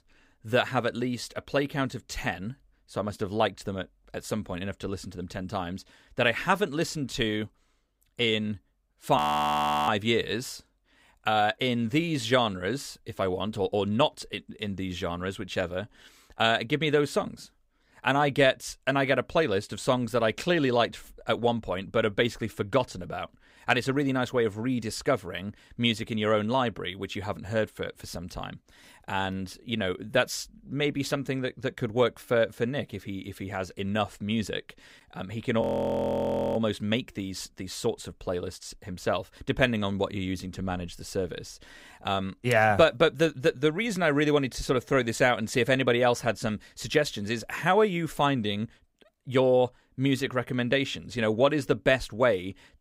that have at least a play count of ten. So I must have liked them at, at some point enough to listen to them ten times that I haven't listened to in Five years, uh, in these genres, if I want, or, or not in, in these genres, whichever. Uh, give me those songs, and I get, and I get a playlist of songs that I clearly liked f- at one point, but are basically forgotten about. And it's a really nice way of rediscovering music in your own library, which you haven't heard for, for some time. And you know that's maybe something that, that could work for, for Nick if he if he has enough music, um, he can almost make these these sorts of playlists himself, depending on what you're using to manage the service. Um, yeah. But but the, the the reason I really wanted to sort of throw this out and see if anybody else had some suggestions is how are you finding? your music recommendations you know what is the best way